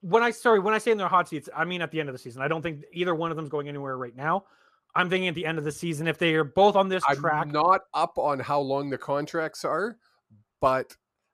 When I sorry when I say in their hot seats, I mean at the end of the season. I don't think either one of them's going anywhere right now. I'm thinking at the end of the season if they are both on this I'm track. I'm not up on how long the contracts are, but